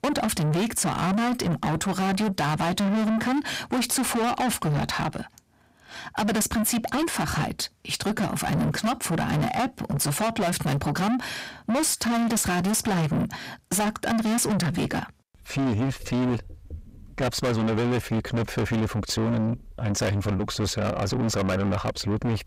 und auf dem Weg zur Arbeit im Autoradio da weiterhören kann, wo ich zuvor aufgehört habe. Aber das Prinzip Einfachheit, ich drücke auf einen Knopf oder eine App und sofort läuft mein Programm, muss Teil des Radios bleiben, sagt Andreas Unterweger. Viel hilft viel. Gab es mal so eine Welle, viele Knöpfe, viele Funktionen, ein Zeichen von Luxus. Ja, also unserer Meinung nach absolut nicht.